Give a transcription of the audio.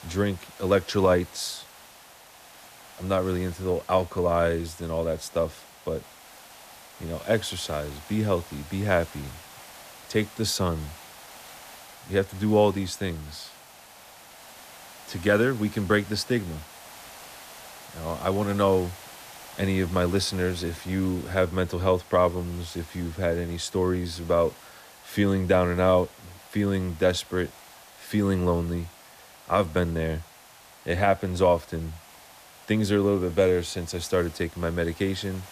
drink electrolytes. I'm not really into the alkalized and all that stuff, but you know exercise, be healthy, be happy, take the sun. you have to do all these things together. We can break the stigma. you know I want to know any of my listeners if you have mental health problems, if you've had any stories about feeling down and out, feeling desperate, feeling lonely. I've been there. it happens often. Things are a little bit better since I started taking my medication.